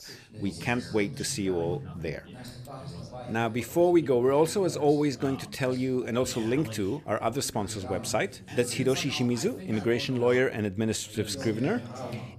We can't wait to see you all there. Now, before we go, we're also, as always, going to tell you and also link to our other sponsors' website. That's Hiroshi Shimizu, immigration lawyer and administrative scrivener.